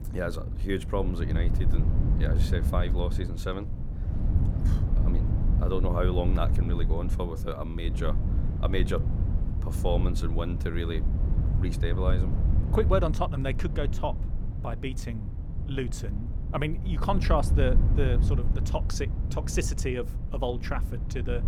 yeah, has huge problems at United, and yeah, as you say, five losses and seven. I mean. I don't know how long that can really go on for without a major a major performance and win to really re-stabilise them. Quick word on Tottenham, they could go top by beating Luton. I mean, you contrast the, the sort of the toxic toxicity of, of Old Trafford to the